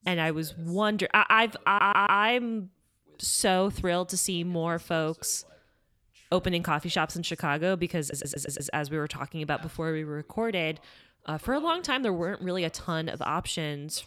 and i was wondering i've i'm so thrilled to see more folks opening coffee shops in chicago because as we were talking about before we recorded uh, for a long time there weren't really a ton of options